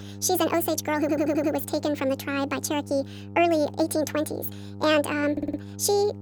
She's an Osage girl who was taken from the tribe by Cherokee early 1820s. And um, she